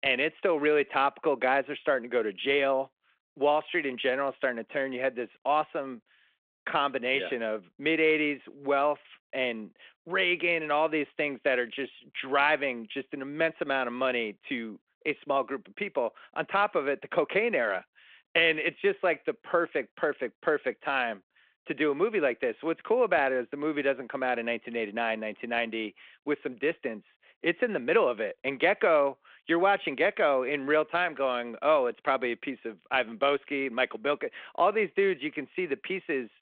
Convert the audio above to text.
and it's still really topical guys are starting to go to jail wall street in general is starting to turn you had this awesome combination yeah. of mid 80s wealth and reagan and all these things that are just driving just an immense amount of money to a small group of people on top of it the cocaine era and it's just like the perfect perfect perfect time to do a movie like this what's cool about it is the movie doesn't come out in 1989 1990 with some distance it's in the middle of it and gecko you're watching gecko in real time going oh it's probably a piece of ivan bosky michael bilke all these dudes you can see the pieces